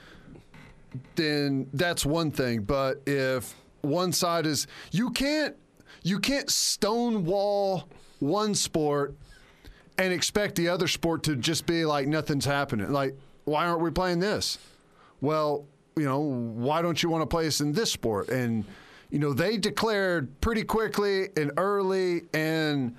then that's one thing but if one side is you can't you can't stonewall one sport and expect the other sport to just be like nothing's happening like why aren't we playing this well. You know, why don't you want to play us in this sport? And you know, they declared pretty quickly and early and